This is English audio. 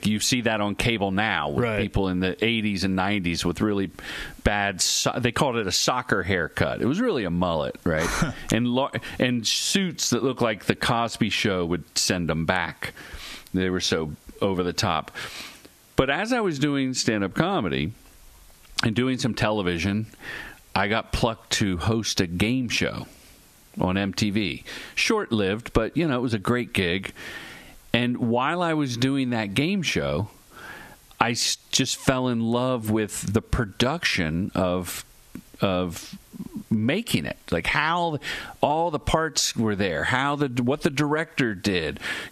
you see that on cable now. with right. People in the '80s and '90s with really bad—they so- called it a soccer haircut. It was really a mullet, right? and lo- and suits that looked like the Cosby Show would send them back. They were so over the top. But as I was doing stand-up comedy and doing some television, I got plucked to host a game show on MTV. Short-lived, but you know, it was a great gig. And while I was doing that game show, I just fell in love with the production of of making it, like how all the parts were there, how the what the director did.